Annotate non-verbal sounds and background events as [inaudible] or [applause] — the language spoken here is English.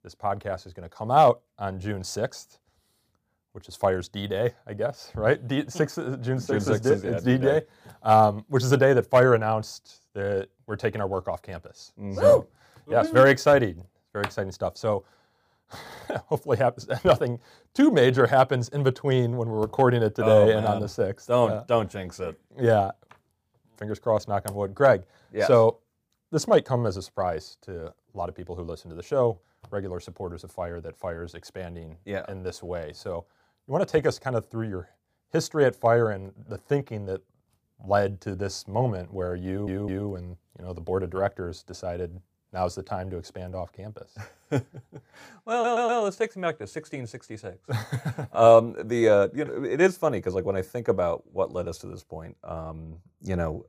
this podcast is going to come out on june 6th which is FIRE's D-Day, I guess, right? D- six, June, [laughs] June 6th is, 6th is D- yeah, it's D-Day, day. Um, which is the day that FIRE announced that we're taking our work off campus. Mm-hmm. So, Woo-hoo. yeah, it's very exciting. Very exciting stuff. So, [laughs] hopefully happens, nothing too major happens in between when we're recording it today oh, and man. on the 6th. Don't, uh, don't jinx it. Yeah. Fingers crossed, knock on wood. Greg, yes. so this might come as a surprise to a lot of people who listen to the show, regular supporters of FIRE, that FIRE is expanding yeah. in this way. So... You want to take us kind of through your history at FIRE and the thinking that led to this moment where you and, you know, the board of directors decided now's the time to expand off campus. [laughs] well, let's take some back to 1666. [laughs] um, the, uh, you know, it is funny because, like, when I think about what led us to this point, um, you know, uh,